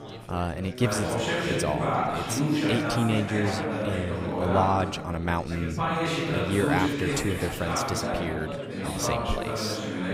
and it gives its its all. It's eight teenagers in a lodge on a mountain, a year after two of their friends disappeared in the same place.